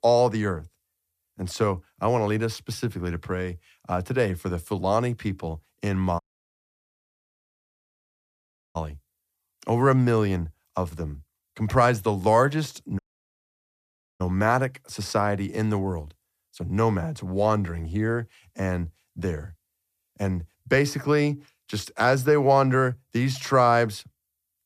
all the earth. And so, I want to lead us specifically to pray uh, today for the Fulani people in Mali, over a million of them comprise the largest nomadic society in the world so nomads wandering here and there and basically just as they wander these tribes